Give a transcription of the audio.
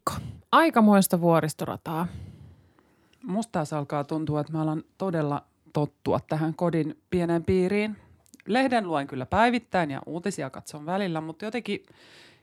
aikamoista vuoristorataa musta tässä alkaa tuntua, että mä olen todella tottua tähän kodin pienen piiriin. Lehden luen kyllä päivittäin ja uutisia katson välillä, mutta jotenkin